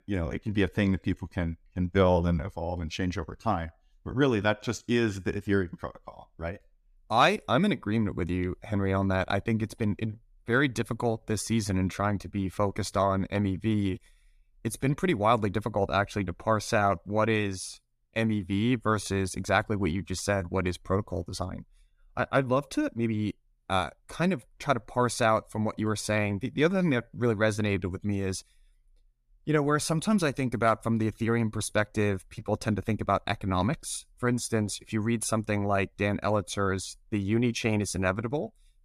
you know it can be a thing that people can can build and evolve and change over time but really that just is the ethereum protocol right i i'm in agreement with you henry on that i think it's been very difficult this season in trying to be focused on mev it's been pretty wildly difficult actually to parse out what is mev versus exactly what you just said what is protocol design I, i'd love to maybe uh, kind of try to parse out from what you were saying. The, the other thing that really resonated with me is, you know, where sometimes I think about from the Ethereum perspective, people tend to think about economics. For instance, if you read something like Dan Elitzer's The Unichain is Inevitable,